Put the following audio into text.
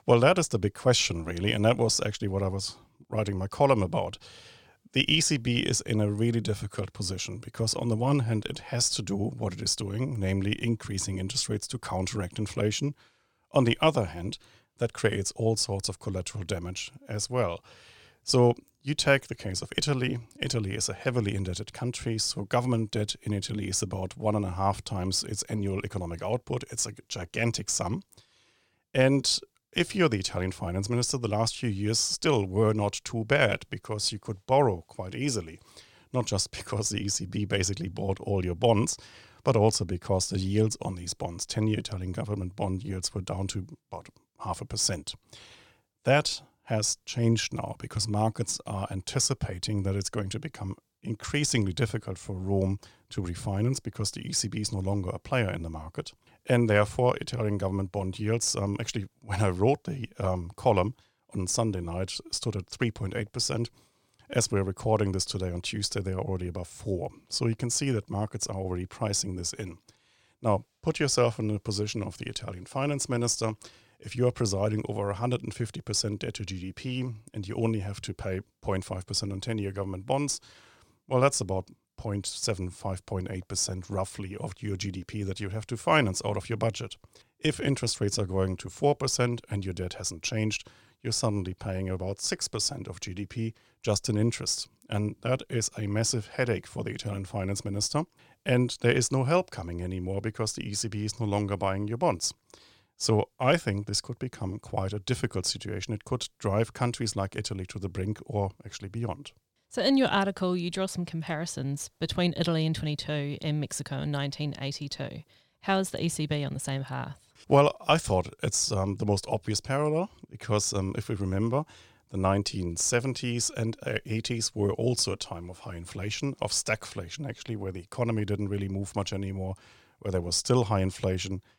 well, that is the big question, really. And that was actually what I was writing my column about. The ECB is in a really difficult position because, on the one hand, it has to do what it is doing, namely increasing interest rates to counteract inflation. On the other hand, that creates all sorts of collateral damage as well. So, you take the case of Italy. Italy is a heavily indebted country, so government debt in Italy is about one and a half times its annual economic output. It's a gigantic sum, and if you're the Italian finance minister, the last few years still were not too bad because you could borrow quite easily, not just because the ECB basically bought all your bonds, but also because the yields on these bonds, ten-year Italian government bond yields, were down to about half a percent. That. Has changed now because markets are anticipating that it's going to become increasingly difficult for Rome to refinance because the ECB is no longer a player in the market, and therefore Italian government bond yields. Um, actually, when I wrote the um, column on Sunday night, stood at 3.8%. As we're recording this today on Tuesday, they are already above four. So you can see that markets are already pricing this in. Now, put yourself in the position of the Italian finance minister. If you are presiding over 150% debt to GDP and you only have to pay 0.5% on 10 year government bonds, well, that's about 0.75, 0.8% roughly of your GDP that you have to finance out of your budget. If interest rates are going to 4% and your debt hasn't changed, you're suddenly paying about 6% of GDP just in interest. And that is a massive headache for the Italian finance minister. And there is no help coming anymore because the ECB is no longer buying your bonds. So, I think this could become quite a difficult situation. It could drive countries like Italy to the brink or actually beyond. So, in your article, you draw some comparisons between Italy in 22 and Mexico in 1982. How is the ECB on the same path? Well, I thought it's um, the most obvious parallel because um, if we remember, the 1970s and uh, 80s were also a time of high inflation, of stagflation, actually, where the economy didn't really move much anymore, where there was still high inflation.